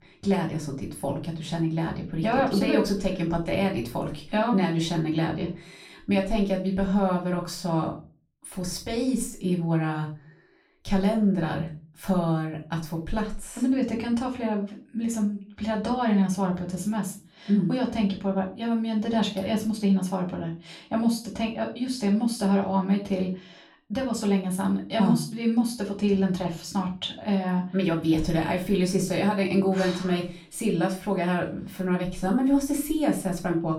glädjas åt ditt folk, att du känner glädje på riktigt. Ja, Och det är också ett tecken på att det är ditt folk, ja. när du känner glädje. Men jag tänker att vi behöver också få space i våra kalendrar för att få plats. Ja, men du vet, jag kan ta flera, liksom, flera dagar innan jag svarar på ett sms. Mm. Och jag tänker på det, bara, ja, men det där ska. Jag måste hinna svara på det där. Jag måste tänka, just det, jag måste höra av mig till det var så länge sedan. Jag mm. måste, vi måste få till en träff snart. Men jag vet hur det är. I jag hade en god vän till mig, Silla, fråga här för några veckor sedan, 'Men vi måste ses', jag sprang på.